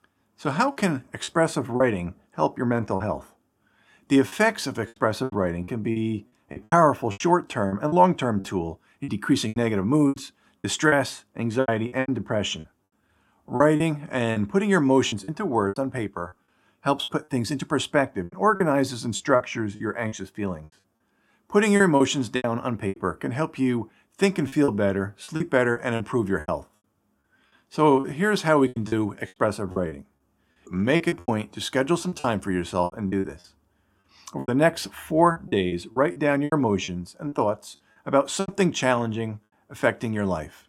So, how can expressive writing help your mental health? The effects of expressive writing can be a powerful short term and long term tool in decreasing negative moods, distress, anxiety, and depression. Writing and putting your emotions into words on paper helps put things into perspective and organizes and structures your anxious feelings. Putting your emotions down on paper can help you think and feel better, sleep better, and improve your health. So, here's how we can do expressive writing. Make a point to schedule some time for yourself and do this. Over the next four days, write down your emotions and thoughts about something challenging affecting your life.